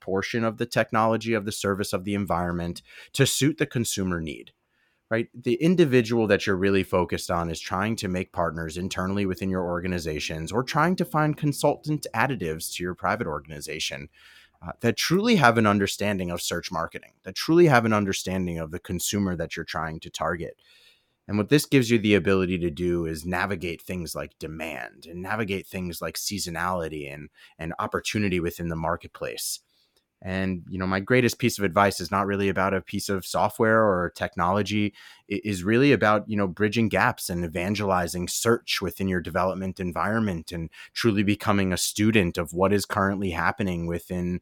portion of the technology, of the service, of the environment to suit the consumer need. Right? The individual that you're really focused on is trying to make partners internally within your organizations or trying to find consultant additives to your private organization uh, that truly have an understanding of search marketing, that truly have an understanding of the consumer that you're trying to target. And what this gives you the ability to do is navigate things like demand and navigate things like seasonality and, and opportunity within the marketplace and you know my greatest piece of advice is not really about a piece of software or technology It is really about you know bridging gaps and evangelizing search within your development environment and truly becoming a student of what is currently happening within